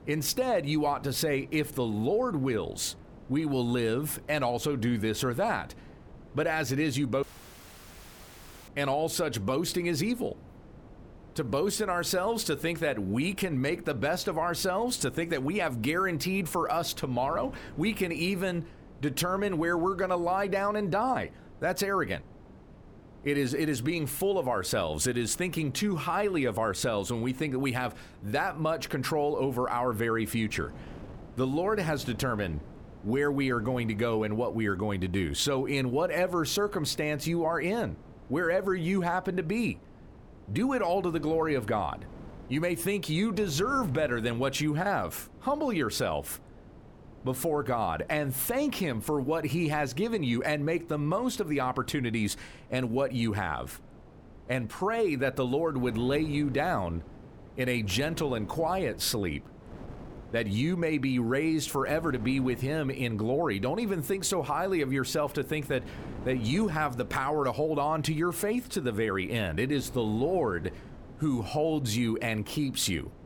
Instead, you ought to say, If the Lord wills, we will live and also do this or that. But as it is, you boast and all such boasting is evil to boast in ourselves to think that we can make the best of ourselves to think that we have guaranteed for us tomorrow we can even determine where we're going to lie down and die that's arrogant it is it is being full of ourselves it is thinking too highly of ourselves when we think that we have that much control over our very future the lord has determined where we are going to go and what we are going to do so in whatever circumstance you are in wherever you happen to be do it all to the glory of God. You may think you deserve better than what you have. Humble yourself before God and thank Him for what He has given you and make the most of the opportunities and what you have. And pray that the Lord would lay you down in a gentle and quiet sleep that you may be raised forever to be with him in glory don't even think so highly of yourself to think that, that you have the power to hold on to your faith to the very end it is the lord who holds you and keeps you